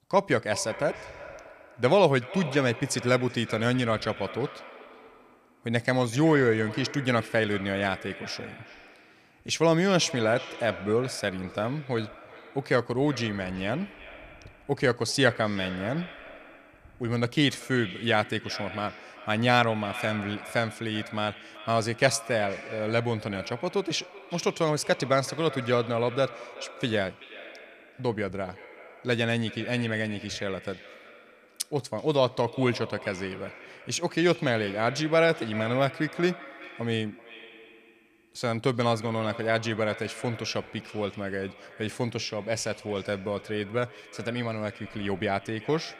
kapjak eszetet, de valahogy tudjam egy picit lebutítani annyira a csapatot, hogy nekem az jól jöjjön ki, és tudjanak fejlődni a játékosaim. És valami olyasmi lett ebből szerintem, hogy oké, okay, akkor OG menjen, oké, okay, akkor Siakán menjen, úgymond a két főbb játékosomat már, már nyáron, már fennflét, már, már azért kezdte el uh, lebontani a csapatot, és most ott van, hogy Scotty Barnes oda tudja adni a labdát, és figyelj, dobjad rá, legyen ennyi, ki, ennyi meg ennyi kísérleted. Ott van, odaadta a kulcsot a kezébe. És oké, jött mellé egy RG Barrett, egy Emmanuel Quickley ami szerintem többen azt gondolnák, hogy RG Barrett egy fontosabb pick volt, meg egy, vagy egy fontosabb eszet volt ebbe a trétbe. Szerintem Immanuel Quickley jobb játékos,